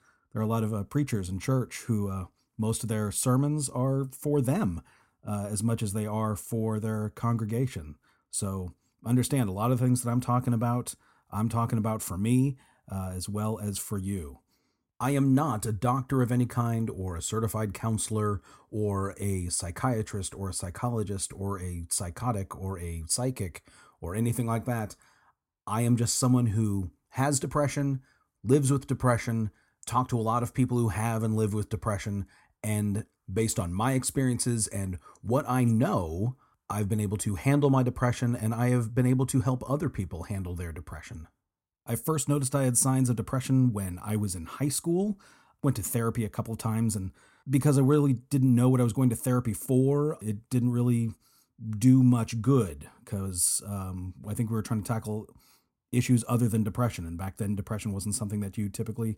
there are a lot of uh, preachers in church who uh, most of their sermons are for them uh, as much as they are for their congregation. So understand a lot of things that I'm talking about, I'm talking about for me uh, as well as for you i am not a doctor of any kind or a certified counselor or a psychiatrist or a psychologist or a psychotic or a psychic or anything like that i am just someone who has depression lives with depression talk to a lot of people who have and live with depression and based on my experiences and what i know i've been able to handle my depression and i have been able to help other people handle their depression i first noticed i had signs of depression when i was in high school went to therapy a couple of times and because i really didn't know what i was going to therapy for it didn't really do much good because um, i think we were trying to tackle issues other than depression and back then depression wasn't something that you typically